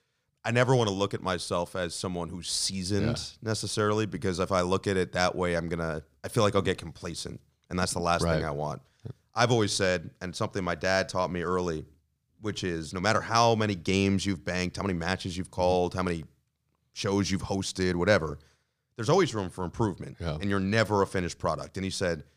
I never want to look at myself as someone who's seasoned yeah. necessarily, because if I look at it that way, I'm going to, I feel like I'll get complacent. And that's the last right. thing I want. I've always said, and something my dad taught me early, which is no matter how many games you've banked, how many matches you've called, how many shows you've hosted, whatever, there's always room for improvement. Yeah. And you're never a finished product. And he said,